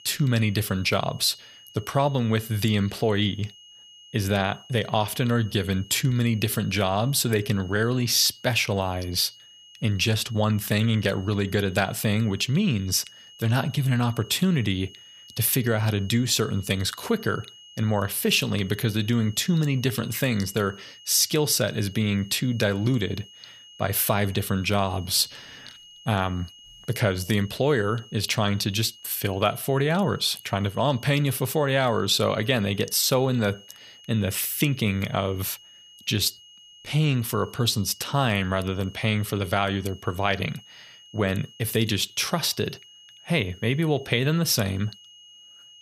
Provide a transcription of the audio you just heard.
too many different jobs. The problem with the employee is that they often are given too many different jobs so they can rarely specialize in just one thing and get really good at that thing which means they're not given an opportunity to figure out how to do certain things quicker and more efficiently because they're doing too many different things their skill set is being too diluted by five different jobs um because the employer is trying to just fill that 40 hours, trying to, oh, I'm paying you for 40 hours. So again, they get so in the, in the thinking of just paying for a person's time rather than paying for the value they're providing. When if they just trusted, hey, maybe we'll pay them the same